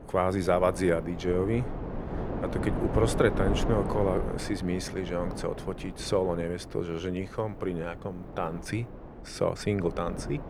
uh, kvázi zavadzia DJ-ovi a to keď uprostred tanečného kola si zmyslí, že on chce odfotiť solo nevesto, že ženichom pri nejakom tanci, so single tanci